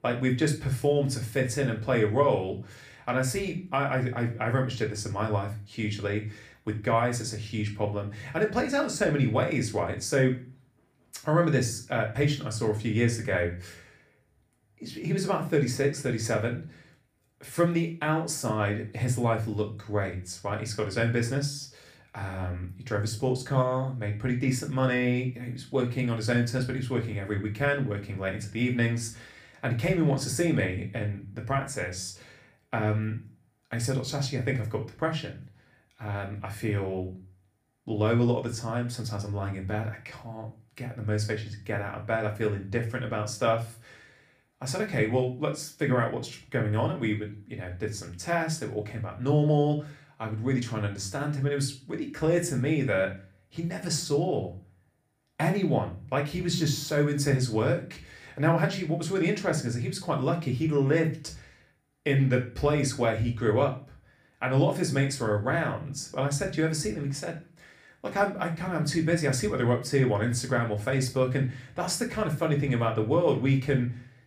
Like, we've just performed to fit in and play a role. And I see, I, I, I, I very much did this in my life, hugely. With guys, it's a huge problem. And it plays out in so many ways, right? So, I remember this uh, patient I saw a few years ago, he was about 36, 37. From the outside, his life looked great, right? He's got his own business. Um, he drove a sports car, made pretty decent money. You know, he was working on his own terms, but he was working every weekend, working late into the evenings. And he came and wants to see me in the practice. Um, I said, oh, Actually, I think I've got depression. Um, I feel low a lot of the time. Sometimes I'm lying in bed. I can't get the motivation to get out of bed. I feel indifferent about stuff. I said, okay, well, let's figure out what's going on, and we would, you know, did some tests. It all came back normal. I would really try and understand him, and it was really clear to me that he never saw anyone. Like he was just so into his work. And now, actually, what was really interesting is that he was quite lucky. He lived in the place where he grew up, and a lot of his mates were around. And I said, "Do you ever see them?" He said, look, I'm, I kind of, I'm too busy. I see what they're up to on Instagram or Facebook." And that's the kind of funny thing about the world. We can.